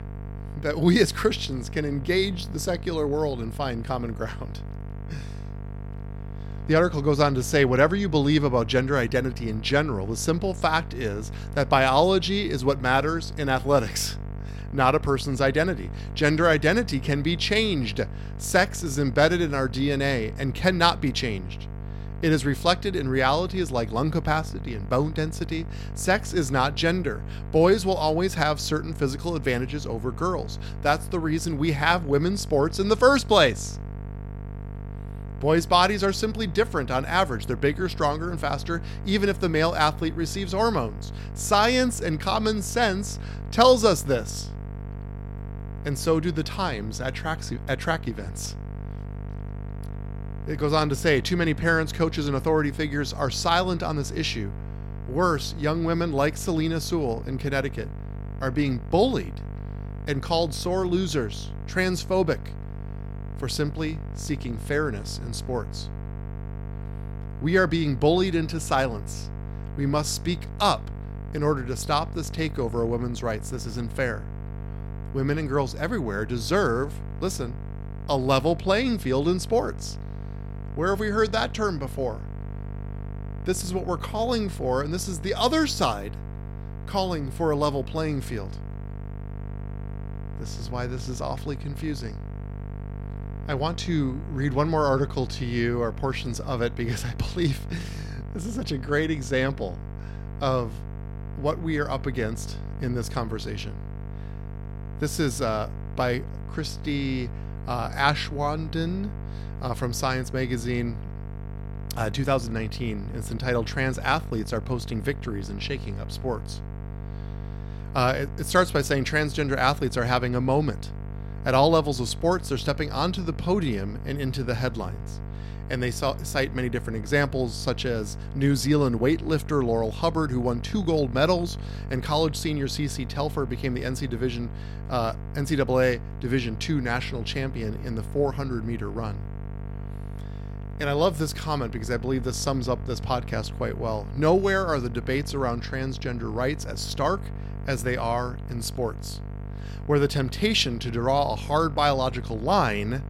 That we as Christians can engage the secular world and find common ground. The article goes on to say whatever you believe about gender identity in general, the simple fact is that biology is what matters in athletics, not a person's identity. Gender identity can be changed, sex is embedded in our DNA and cannot be changed it is reflected in realities like lung capacity and bone density sex is not gender boys will always have certain physical advantages over girls that's the reason we have women's sports in the first place boys' bodies are simply different on average they're bigger stronger and faster even if the male athlete receives hormones science and common sense tells us this. and so do the times at track events. It goes on to say too many parents, coaches, and authority figures are silent on this issue. Worse, young women like Selena Sewell in Connecticut are being bullied and called sore losers, transphobic, for simply seeking fairness in sports. We are being bullied into silence. We must speak up in order to stop this takeover of women's rights. This isn't fair. Women and girls everywhere deserve, listen, a level playing field in sports. Where have we heard that term before? This is what we're calling for, and this is the other side calling for a level playing field. This is why this is awfully confusing. I want to read one more article to you or portions of it because I believe this is such a great example of what we are up against in this conversation. This is uh, by Christy uh, Ashwanden. Uh, from Science Magazine uh, 2019. It's entitled Trans Athletes Are Posting Victories and Shaking Up Sports. Uh, it, it starts by saying transgender athletes are having a moment. At all levels of sports, they're stepping onto the podium and into the headlines. And they cite many different examples, such as New Zealand weightlifter Laurel Hubbard, who won two gold medals, and college senior CC Telfer became the NCAA Division II national champion in the 400 meter run. And I love this comment because I believe this sums up this podcast quite well. Nowhere are the debates around transgender rights as stark as they are in sports, where the temptation to draw a hard biological line.